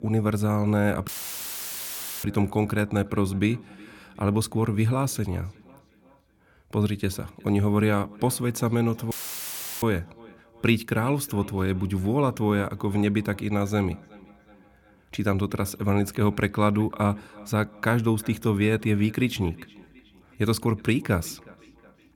univerzálne a pritom konkrétne prosby alebo skôr vyhlásenia. Pozrite sa, oni hovoria, posveď sa meno tvoje, príď kráľovstvo tvoje, buď vôľa tvoja ako v nebi, tak i na zemi. Čítam to teraz z prekladu a za každou z týchto viet je výkričník. Je to skôr príkaz.